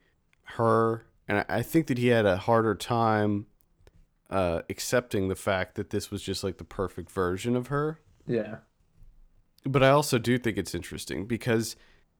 her. And I, I think that he had a harder time uh, accepting the fact that this was just like the perfect version of her. Yeah. But I also do think it's interesting because